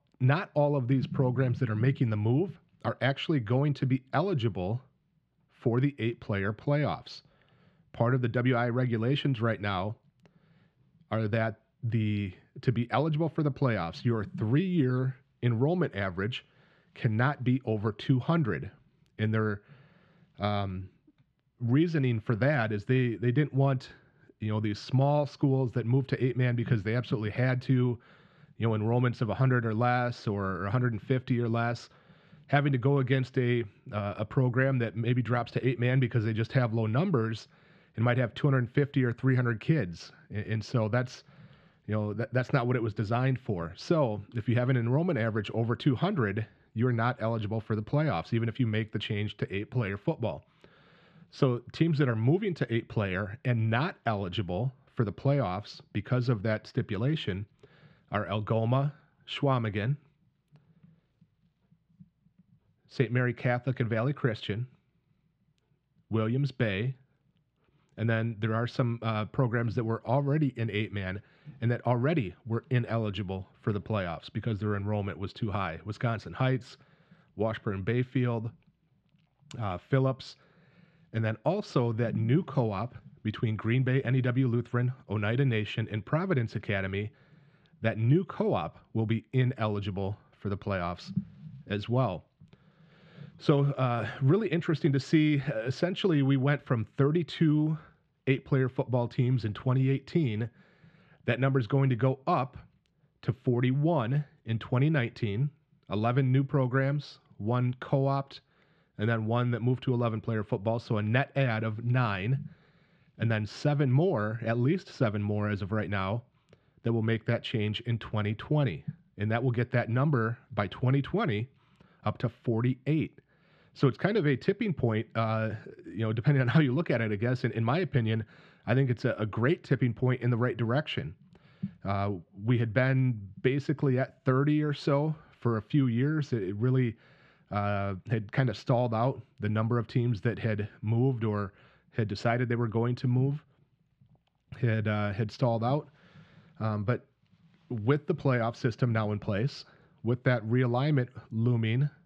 not all of these programs that are making the move are actually going to be eligible for the 8 player playoffs. Part of the WI regulations right now are that the to be eligible for the playoffs, your 3 year enrollment average cannot be over 200. And their um, reasoning for that is they they didn't want, you know, these small schools that moved to 8 man because they absolutely had to, you know, enrollments of 100 or less or 150 or less. Having to go against a, uh, a program that maybe drops to eight man because they just have low numbers and might have 250 or 300 kids. And so that's, you know, that, that's not what it was designed for. So if you have an enrollment average over 200, you're not eligible for the playoffs, even if you make the change to eight player football. So teams that are moving to eight player and not eligible for the playoffs because of that stipulation are Algoma, Schwammigan. St. Mary Catholic and Valley Christian, Williams Bay. And then there are some uh, programs that were already in eight man and that already were ineligible for the playoffs because their enrollment was too high. Wisconsin Heights, Washburn Bayfield, uh, Phillips. And then also that new co op between Green Bay NEW Lutheran, Oneida Nation, and Providence Academy. That new co op will be ineligible for the playoffs as well. So, uh, really interesting to see. Essentially, we went from 32 eight player football teams in 2018. That number is going to go up to 41 in 2019. 11 new programs, one co opt, and then one that moved to 11 player football. So, a net add of nine. And then seven more, at least seven more as of right now, that will make that change in 2020. And that will get that number by 2020 up to 48. So it's kind of a tipping point, uh, you know. Depending on how you look at it, I guess. And in my opinion, I think it's a great tipping point in the right direction. Uh, we had been basically at thirty or so for a few years. It really uh, had kind of stalled out. The number of teams that had moved or had decided they were going to move had uh, had stalled out. Um, but with the playoff system now in place, with that realignment looming